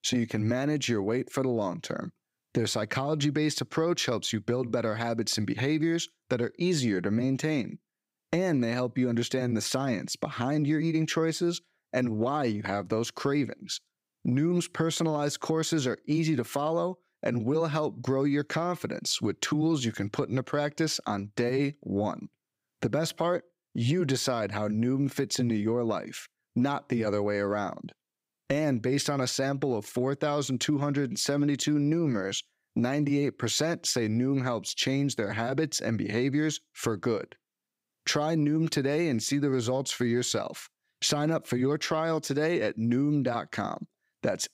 so you can manage your weight for the long term. Their psychology based approach helps you build better habits and behaviors that are easier to maintain. And they help you understand the science behind your eating choices and why you have those cravings. Noom's personalized courses are easy to follow and will help grow your confidence with tools you can put into practice on day one. The best part you decide how Noom fits into your life, not the other way around. And based on a sample of 4,272 Noomers, 98% say Noom helps change their habits and behaviors for good try noom today and see the results for yourself. Sign up for your trial today at noom.com. That's